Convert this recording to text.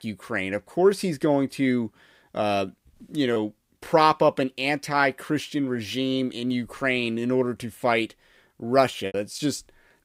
Ukraine. Of course, he's going to, uh, you know, prop up an anti Christian regime in Ukraine in order to fight Russia. That's just,